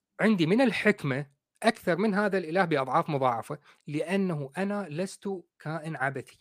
عندي من الحكمة أكثر من هذا الإله بأضعاف مضاعفة لأنه أنا لست كائن عبثي